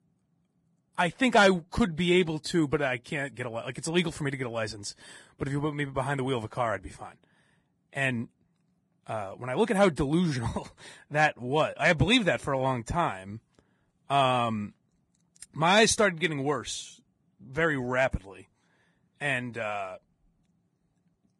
I think I could be able to, but I can't get a li- like. It's illegal for me to get a license, but if you put me behind the wheel of a car, I'd be fine. And uh, when I look at how delusional that was, I believed that for a long time. Um, my eyes started getting worse very rapidly, and uh,